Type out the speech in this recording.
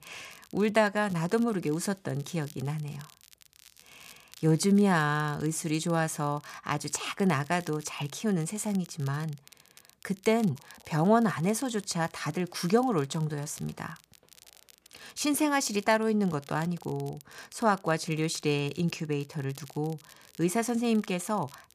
울다가 나도 모르게 웃었던 기억이 나네요. 요즘이야 의술이 좋아서 아주 작은 아가도 잘 키우는 세상이지만. 그땐 병원 안에서조차 다들 구경을 올 정도였습니다. 신생아실이 따로 있는 것도 아니고 소아과 진료실에 인큐베이터를 두고 의사 선생님께서